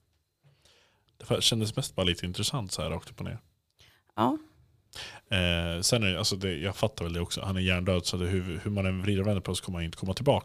Det kändes mest bara lite intressant så här rakt på och ner. Ja. Eh, sen är alltså det, jag fattar väl det också. Att han är hjärndöd så att det är huvud, hur man än vrider och på oss så kommer han inte komma